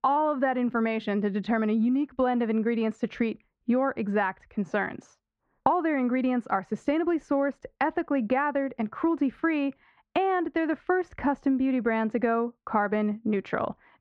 all of that information to determine a unique blend of ingredients to treat your exact concerns. All their ingredients are sustainably sourced, ethically gathered, and cruelty free. And they're the first custom beauty brands to go carbon neutral.